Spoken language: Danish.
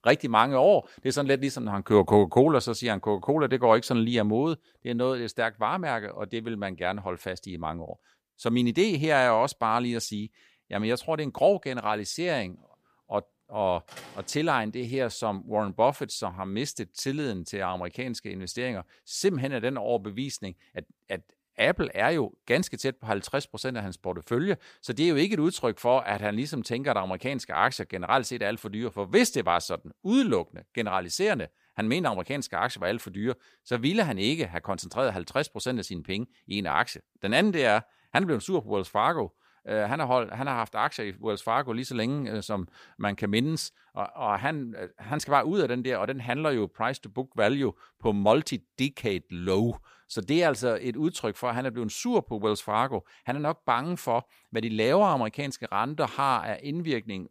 rigtig mange år. Det er sådan lidt ligesom, når han kører Coca-Cola, så siger han, Coca-Cola, det går ikke sådan lige af Det er noget, det er et stærkt varemærke, og det vil man gerne holde fast i i mange år. Så min idé her er også bare lige at sige, jamen jeg tror, det er en grov generalisering at, at, at, at tilegne det her, som Warren Buffett, som har mistet tilliden til amerikanske investeringer, simpelthen er den overbevisning, at, at Apple er jo ganske tæt på 50% af hans portefølje, så det er jo ikke et udtryk for, at han ligesom tænker, at amerikanske aktier generelt set er alt for dyre. For hvis det var sådan udelukkende, generaliserende, han mente, at amerikanske aktier var alt for dyre, så ville han ikke have koncentreret 50% af sine penge i en aktie. Den anden, det er, han blev sur på Wells Fargo, han har haft aktier i Wells Fargo lige så længe, som man kan mindes. Og, og han, han skal bare ud af den der, og den handler jo price to book value på multi-decade low. Så det er altså et udtryk for, at han er blevet sur på Wells Fargo. Han er nok bange for, hvad de lavere amerikanske renter har af indvirkning